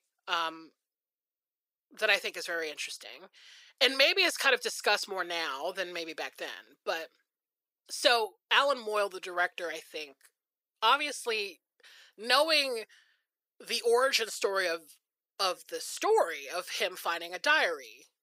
um, that i think is very interesting and maybe it's kind of discussed more now than maybe back then but so alan moyle the director i think obviously knowing the origin story of of the story of him finding a diary